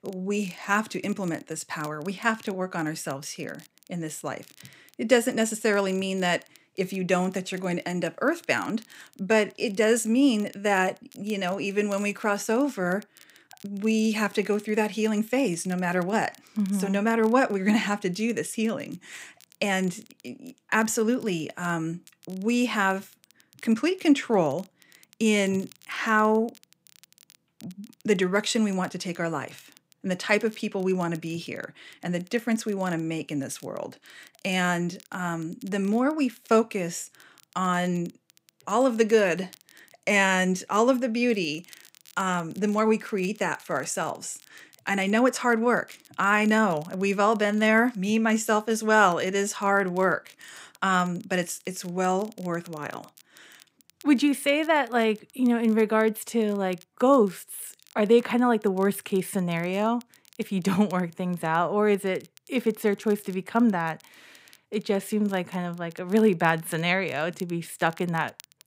we have to implement this power. We have to work on ourselves here in this life. It doesn't necessarily mean that if you don't, that you're going to end up earthbound, but it does mean that, you know, even when we cross over, we have to go through that healing phase no matter what. Mm-hmm. So, no matter what, we're going to have to do this healing. And absolutely, um, we have complete control in how the direction we want to take our life and the type of people we want to be here and the difference we want to make in this world. And um, the more we focus on all of the good and all of the beauty, um, the more we create that for ourselves and I know it's hard work I know we've all been there me myself as well it is hard work um but it's it's well worthwhile would you say that like you know in regards to like ghosts are they kind of like the worst case scenario if you don't work things out or is it if it's their choice to become that it just seems like kind of like a really bad scenario to be stuck in that